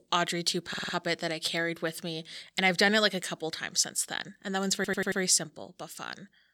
Audrey II puppet that I carried with me, and I've done it like a couple times since then. And that one's very simple but fun.